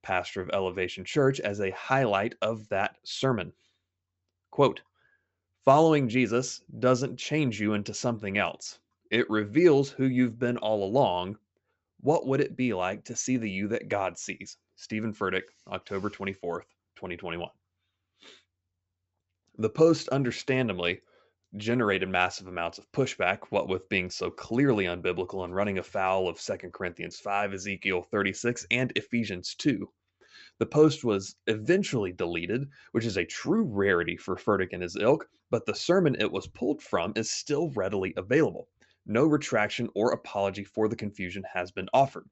pastor of Elevation Church, as a highlight of that sermon. Quote Following Jesus doesn't change you into something else, it reveals who you've been all along. What would it be like to see the you that God sees? Stephen Furtick, October 24th, 2021. The post understandably. Generated massive amounts of pushback, what with being so clearly unbiblical and running afoul of 2 Corinthians 5, Ezekiel 36, and Ephesians 2. The post was eventually deleted, which is a true rarity for Furtick and his ilk, but the sermon it was pulled from is still readily available. No retraction or apology for the confusion has been offered.